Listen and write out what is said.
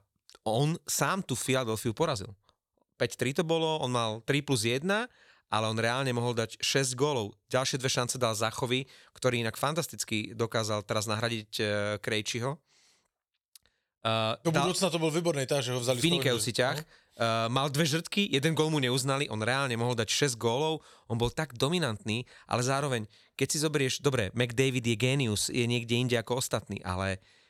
on sám tú Filadelfiu porazil. 5-3 to bolo, on mal 3 plus 1, ale on reálne mohol dať 6 gólov. Ďalšie dve šance dal Zachovi, ktorý inak fantasticky dokázal teraz nahradiť Krejčiho, Uh, to dal... uh, to bol výborný ťah, že ho vzali Vynikajúci ťah. Uh, mal dve žrtky, jeden gól mu neuznali, on reálne mohol dať 6 gólov, on bol tak dominantný, ale zároveň, keď si zoberieš, dobre, McDavid je genius, je niekde inde ako ostatní, ale